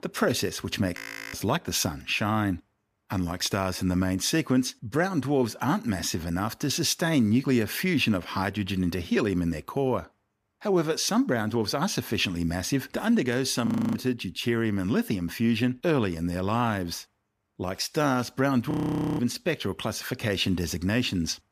the process which makes stars like the sun shine unlike stars in the main sequence brown dwarfs aren't massive enough to sustain nuclear fusion of hydrogen into helium in their core However, some brown dwarfs are sufficiently massive to undergo some limited deuterium and lithium fusion early in their lives. Like stars, brown dwarfs given spectral classification designations,